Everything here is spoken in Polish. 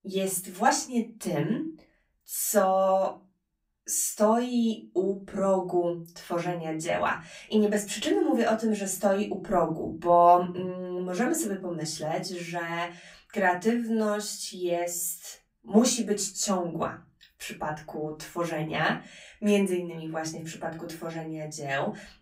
jest właśnie tym, co stoi u progu tworzenia dzieła? I nie bez przyczyny mówię o tym, że stoi u progu, bo mm, możemy sobie pomyśleć, że kreatywność jest, musi być ciągła w przypadku tworzenia, między innymi właśnie w przypadku tworzenia dzieł.